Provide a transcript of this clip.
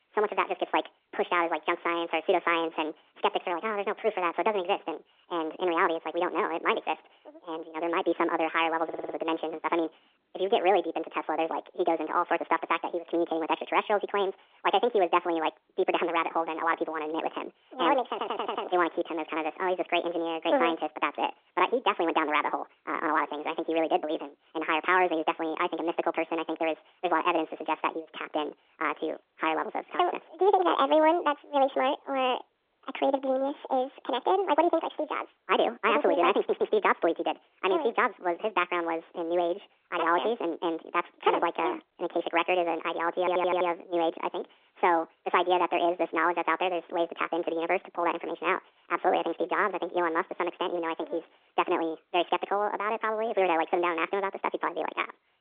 so much of that just gets like pushed out as like junk science or pseudoscience. And skeptics are like, "Oh, there's no proof for that, so it doesn't exist." And and in reality, it's like we don't know. It might exist. Mm-hmm. and you know there might be some other higher levels of dimensions and stuff i mean if you get really deep into tesla there's like he goes into all sorts of stuff the fact that he was communicating with extraterrestrials he claims like i think he was definitely like deeper down the rabbit hole than a lot of people want to admit with him yeah and that would make sense they want to keep him as kind of this oh he's this great engineer great mm-hmm. scientist but that's it but I, he definitely went down the rabbit hole uh, on a lot of things and i think he really did believe in and higher powers. And he was definitely, I think a mystical person. I think there is, there's a lot of evidence to suggest that he was tapped in, uh, to higher levels of consciousness. So do you think that everyone that's really smart or a creative genius is connected? Like, what do you think? Like Steve jobs? I do. I do absolutely do. Like and I think Steve jobs believed he did. I mean, really? Steve jobs was, his background was in new age ideologies and, and that's Could kind have. of like, uh, an Akashic record is an ideology of New Age, I think. So, this idea that there is this knowledge that's out there, there's ways to tap into the universe to pull that information out. Absolutely. I think Steve Jobs, I think Elon Musk to some extent, even though I think mm-hmm. he's definitely very skeptical about it, probably. If we were to like sit him down and ask him about this stuff, he'd probably be like, ah, oh,